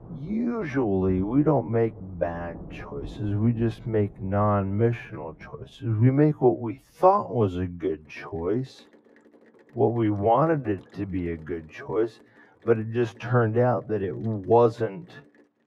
Usually, we don't make bad choices. We just make non-missional choices. We make what we thought was a good choice, what we wanted it to be a good choice, but it just turned out that it wasn't